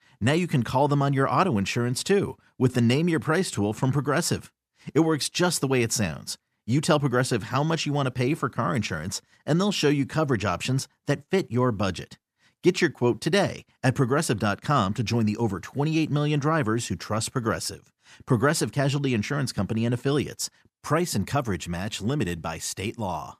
Now you can call them on your auto insurance too with the Name Your Price tool from Progressive. It works just the way it sounds. You tell Progressive how much you want to pay for car insurance, and they'll show you coverage options that fit your budget. Get your quote today at progressive.com to join the over 28 million drivers who trust Progressive. Progressive Casualty Insurance Company and Affiliates. Price and coverage match limited by state law.